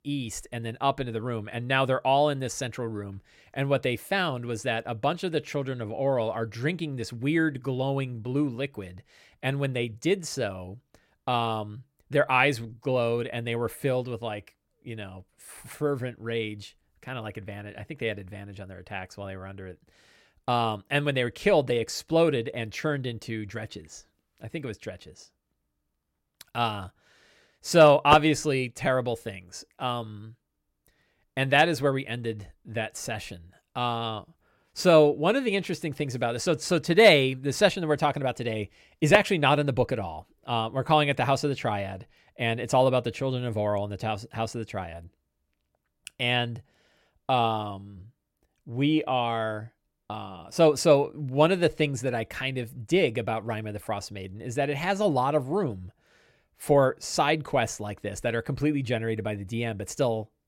east and then up into the room. And now they're all in this central room. And what they found was that a bunch of the children of Oral are drinking this weird glowing blue liquid. And when they did so, um, their eyes glowed and they were filled with like, you know, fervent rage, kind of like advantage. I think they had advantage on their attacks while they were under it. Um, and when they were killed, they exploded and turned into dretches. I think it was dretches. Uh So, obviously, terrible things. Um, and that is where we ended that session. Uh, so, one of the interesting things about this so, so today, the session that we're talking about today is actually not in the book at all. Uh, we're calling it the House of the Triad, and it's all about the children of Oral and the to- House of the Triad. And um, we are. Uh, so, so one of the things that I kind of dig about *Rime of the Frost Maiden* is that it has a lot of room for side quests like this that are completely generated by the DM, but still